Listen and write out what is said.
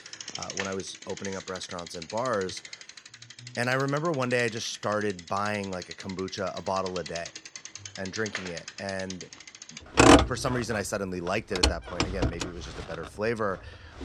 when i was opening up restaurants and bars and i remember one day i just started buying like a kombucha a bottle a day and drinking it and for some reason, I suddenly liked it at that point. Again, maybe it was just a better flavor,